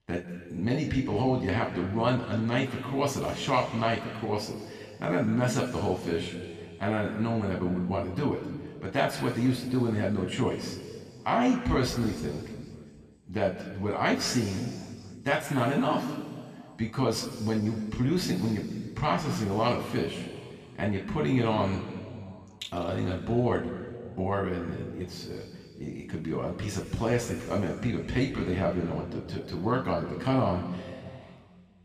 that many people hold you have to run a knife across it a sharp knife across it now that mess up the whole fish and no one ever would want to do it but that's what they used to do when they had no choice i personally think that what i've seen that's not enough because when you're producing when you're processing a lot of fish and you're putting it on uh in a board or in it's uh it could be a piece of plastic. I mean, a piece of paper they have in you know, order to, to work on it, to cut on.